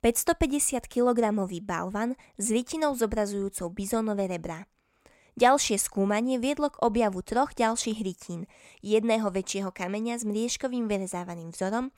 550 kg balvan s rytinou zobrazujúcou bizónove rebra. Ďalšie skúmanie viedlo k objavu troch ďalších rytín, jedného väčšieho kameňa s mriežkovým vyrezávaným vzorom,